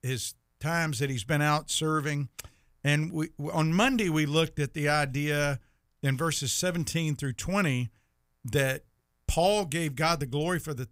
his times that he's been out serving and we on monday we looked at the idea in verses 17 through 20 that paul gave god the glory for the